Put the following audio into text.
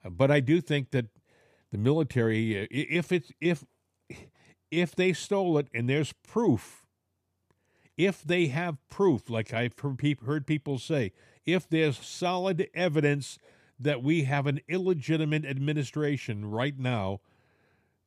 but I do think that the military, if it's if if they stole it and there's proof. If they have proof, like I've heard people say, if there's solid evidence that we have an illegitimate administration right now,